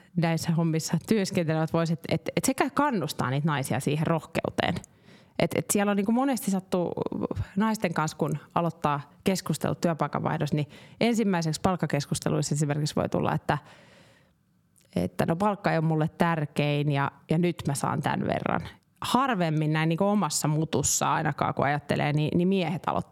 näissä hommissa työskentelevät voisi, että, että, että sekä kannustaa niitä naisia siihen rohkeuteen. Ett, että siellä on niin monesti sattu naisten kanssa, kun aloittaa keskustelut työpaikanvaihdossa, niin ensimmäiseksi palkkakeskusteluissa esimerkiksi voi tulla, että, että no palkka ei ole mulle tärkein ja, ja nyt mä saan tämän verran harvemmin näin niin kuin omassa mutussa ainakaan, kun ajattelee, niin, niin miehet